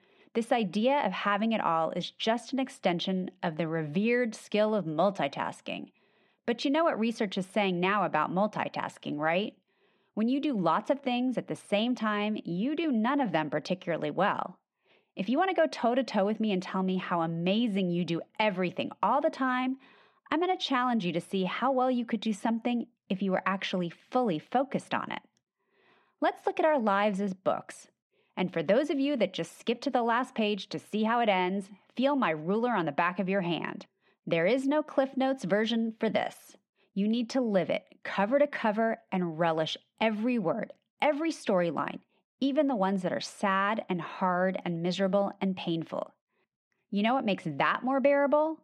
This idea of having it all is just an extension of the revered skill of multitasking. But you know what research is saying now about multitasking, right? When you do lots of things at the same time, you do none of them particularly well. If you want to go toe to toe with me and tell me how amazing you do everything all the time, I'm going to challenge you to see how well you could do something if you were actually fully focused on it. Let's look at our lives as books. And for those of you that just skip to the last page to see how it ends, feel my ruler on the back of your hand. There is no Cliff Notes version for this. You need to live it cover to cover and relish every word, every storyline. Even the ones that are sad and hard and miserable and painful. You know what makes that more bearable?